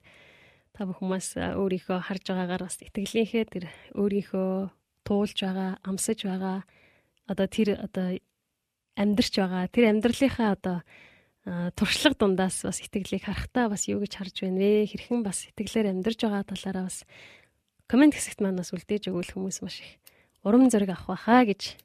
та бүхэн маш ууриг хо харж байгаагаараа бас итгэлийнхээ тэр өөрийнхөө туулж байгаа, амсаж байгаа одоо тэр одоо амьдэрч байгаа. Тэр амьдрлийнхаа одоо туршлага дундаас бас итгэлийг харахтаа бас юу гэж харж байна вэ? Хэрхэн бас итгэлээр амьдарч байгаа талаараа бас коммент хэсэгт манаас үлдээж өгөх хүмүүс ба ших. Урам зориг авахаа гэж